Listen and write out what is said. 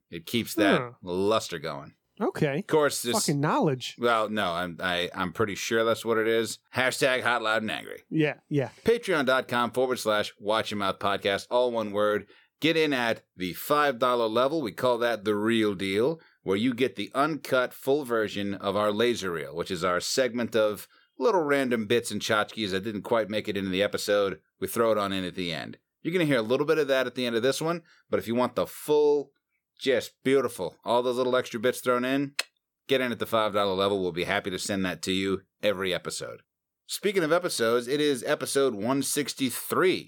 It keeps that yeah. luster going. Okay. Of course. This, Fucking knowledge. Well, no, I'm, I, I'm pretty sure that's what it is. Hashtag hot, loud, and angry. Yeah. Yeah. Patreon.com forward slash watch your mouth podcast. All one word. Get in at the $5 level. We call that the real deal, where you get the uncut full version of our laser reel, which is our segment of little random bits and tchotchkes that didn't quite make it into the episode. We throw it on in at the end. You're going to hear a little bit of that at the end of this one, but if you want the full, just beautiful, all those little extra bits thrown in, get in at the $5 level. We'll be happy to send that to you every episode. Speaking of episodes, it is episode 163,